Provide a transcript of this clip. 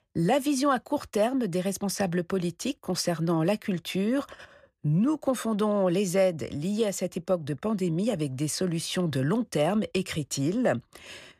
La vision à court terme des responsables politiques concernant la culture. Nous confondons les aides liées à cette époque de pandémie avec des solutions de long terme, écrit-il.